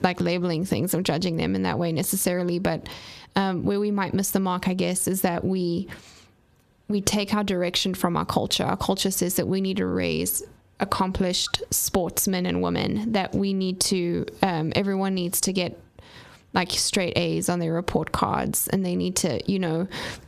like labeling things or judging them in that way necessarily, but. Um, where we might miss the mark, I guess, is that we we take our direction from our culture. Our culture says that we need to raise accomplished sportsmen and women. That we need to, um, everyone needs to get like straight A's on their report cards, and they need to, you know,